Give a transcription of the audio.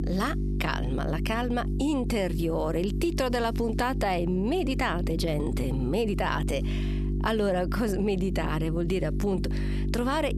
la Calma, la calma interiore. Il titolo della puntata è Meditate, gente, meditate. Allora, meditare vuol dire appunto trovare